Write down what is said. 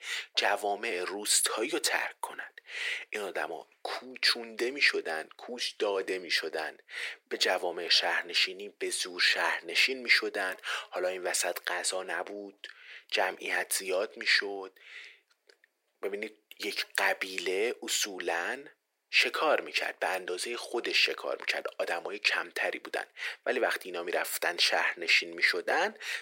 جوامع روستایی رو ترک کنند این آدما کوچونده می شدن کوچ داده می شودن. به جوامع شهرنشینی به زور شهرنشین می شدن حالا این وسط قضا نبود جمعیت زیاد می شد ببینید یک قبیله اصولا شکار می کرد به اندازه خودش شکار می کرد آدم های کمتری بودن ولی وقتی اینا می رفتن شهرنشین می شدن